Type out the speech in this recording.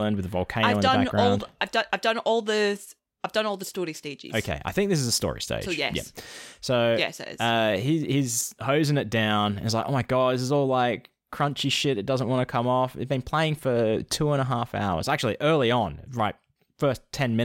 with a volcano I've in done the background. All the, I've, done, I've done all the... I've done all the story stages. Okay. I think this is a story stage. So yes. Yeah. So yes, it is. uh he's he's hosing it down. It's like, oh my god, this is all like crunchy shit. It doesn't wanna come off. It's been playing for two and a half hours. Actually, early on, right first ten